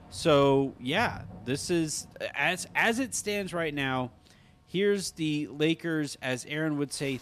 So, yeah, this is as, as it stands right now. Here's the Lakers, as Aaron would say,